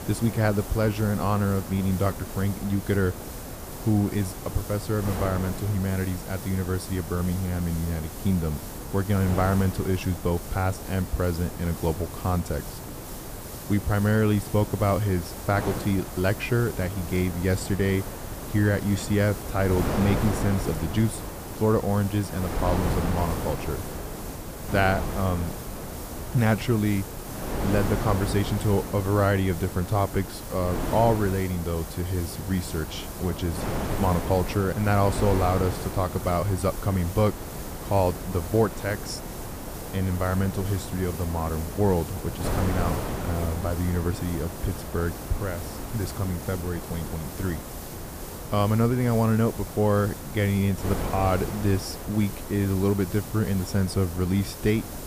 This week, I had the pleasure and honor of meeting Dr. Frank Eukater, who is a professor of environmental humanities at the University of Birmingham in the United Kingdom, working on environmental issues both past and present in a global context. We primarily spoke about his faculty lecture that he gave yesterday. Here at UCF, titled Making Sense of the Juice Florida Oranges and the Problems of Monoculture. That um, naturally led the conversation to a variety of different topics, uh, all relating though to his research, which is monoculture. And that also allowed us to talk about his upcoming book called The Vortex and Environmental History of the Modern World, which is coming out uh, by the University of Pittsburgh Press this coming February, 2023. Um, another thing i want to note before getting into the pod this week is a little bit different in the sense of release date.